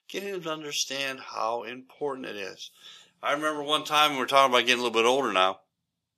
getting them to understand how important it is. I remember one time we're talking about getting a little bit older now.